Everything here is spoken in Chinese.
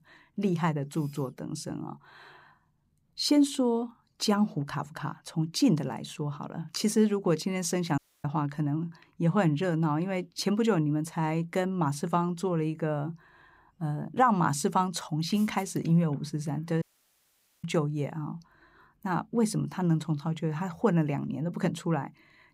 厉害的著作等身啊！先说江湖卡夫卡，从近的来说好了。其实如果今天声响的话，可能也会很热闹，因为前不久你们才跟马世芳做了一个，呃，让马世芳重新开始音乐五十三，就是旧业啊、哦。那为什么他能重操旧业？他混了两年都不肯出来